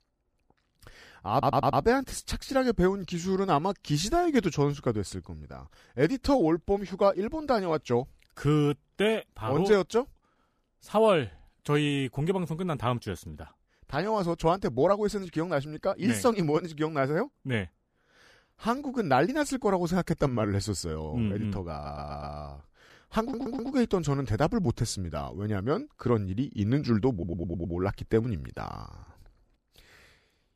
아베한테서 착실하게 배운 기술은 아마 기시다에게도 전수가 됐을 겁니다 에디터 올봄 휴가 일본 다녀왔죠 그때 바로 언제였죠? 4월 저희 공개방송 끝난 다음 주였습니다 다녀와서 저한테 뭐라고 했었는지 기억나십니까? 네. 일성이 뭐 뭔지 기억나세요? 네 한국은 난리났을 거라고 생각했단 말을 했었어요 음음. 에디터가 한국에 있던 저는 대답을 못했습니다 왜냐하면 그런 일이 있는 줄도 몰랐기 때문입니다